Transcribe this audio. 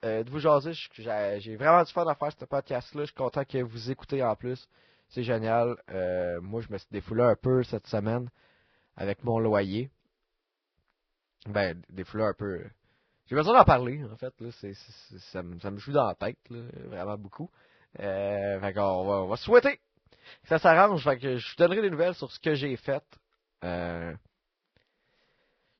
euh, de vous jaser. Je, je, j'ai vraiment du fun à faire ce podcast-là. Je suis content que vous écoutez en plus. C'est génial. Euh, moi, je me suis défoulé un peu cette semaine avec mon loyer. Ben, défoulé un peu. J'ai besoin d'en parler, en fait. Là, c'est, c- c- ça me joue dans la tête, là, vraiment beaucoup. D'accord. Euh, on va souhaiter que ça s'arrange. Fait que je vous donnerai des nouvelles sur ce que j'ai fait.